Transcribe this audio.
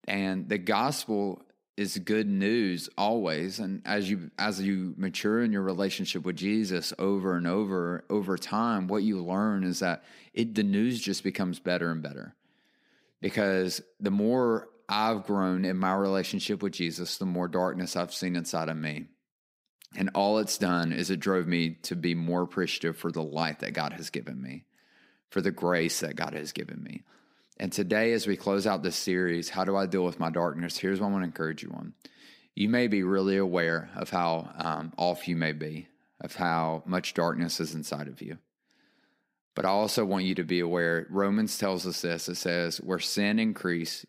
and the gospel is good news always and as you as you mature in your relationship with jesus over and over over time what you learn is that it the news just becomes better and better because the more i've grown in my relationship with jesus the more darkness i've seen inside of me and all it's done is it drove me to be more appreciative for the light that God has given me, for the grace that God has given me. And today, as we close out this series, how do I deal with my darkness? Here's what I want to encourage you on. You may be really aware of how um, off you may be, of how much darkness is inside of you. But I also want you to be aware, Romans tells us this it says, where sin increased,